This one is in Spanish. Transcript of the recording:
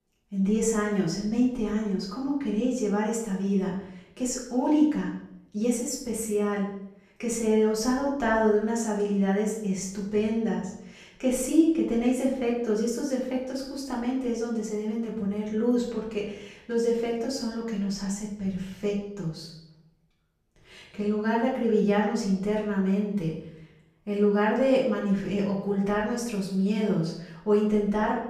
en diez años, en veinte años, cómo queréis llevar esta vida que es única y es especial que se os ha dotado de unas habilidades estupendas, que sí, que tenéis defectos, y estos defectos justamente es donde se deben de poner luz, porque los defectos son lo que nos hace perfectos. Que en lugar de acribillarnos internamente, en lugar de manife- ocultar nuestros miedos o intentar